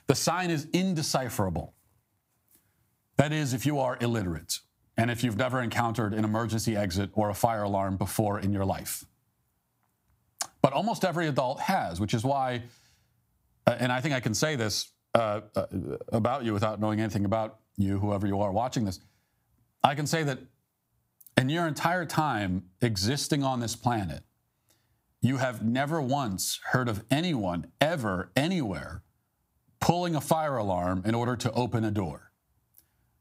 The sign is indecipherable. That is, if you are illiterate and if you've never encountered an emergency exit or a fire alarm before in your life. But almost every adult has, which is why, and I think I can say this. Uh, about you without knowing anything about you, whoever you are watching this, I can say that in your entire time existing on this planet, you have never once heard of anyone ever anywhere pulling a fire alarm in order to open a door.